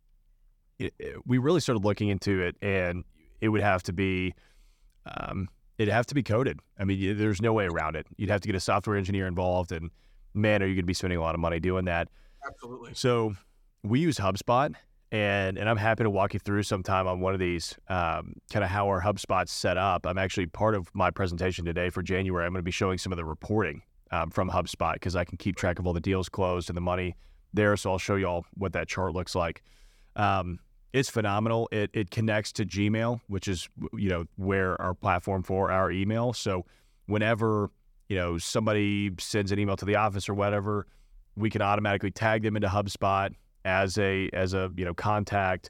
It, it, we really started looking into it, and it would have to be, um, it'd have to be coded. I mean, there's no way around it. You'd have to get a software engineer involved, and man, are you going to be spending a lot of money doing that? Absolutely. So, we use HubSpot, and and I'm happy to walk you through sometime on one of these um, kind of how our HubSpots set up. I'm actually part of my presentation today for January. I'm going to be showing some of the reporting um, from HubSpot because I can keep track of all the deals closed and the money there. So I'll show y'all what that chart looks like um it's phenomenal it, it connects to gmail which is you know where our platform for our email so whenever you know somebody sends an email to the office or whatever we can automatically tag them into hubspot as a as a you know contact